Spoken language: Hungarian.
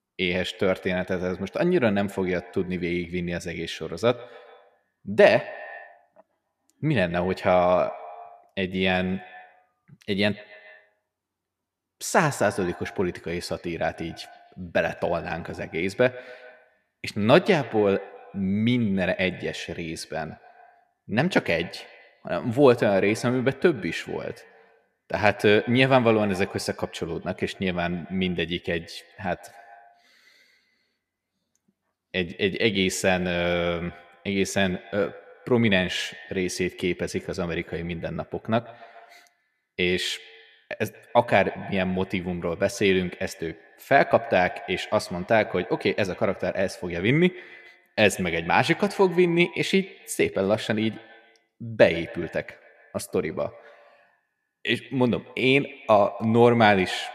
éhes történetet, ez most annyira nem fogja tudni végigvinni az egész sorozat, de mi lenne, hogyha egy ilyen egy ilyen százszázadikos politikai szatírát így beletolnánk az egészbe, és nagyjából minden egyes részben nem csak egy, hanem volt olyan rész, amiben több is volt. Tehát nyilvánvalóan ezek összekapcsolódnak, és nyilván mindegyik egy, hát egy, egy egészen, egészen prominens részét képezik az amerikai mindennapoknak, és ez, akár milyen motivumról beszélünk, ezt ők felkapták, és azt mondták, hogy oké, okay, ez a karakter ezt fogja vinni, ez meg egy másikat fog vinni, és így szépen lassan így beépültek a sztoriba. És mondom, én a normális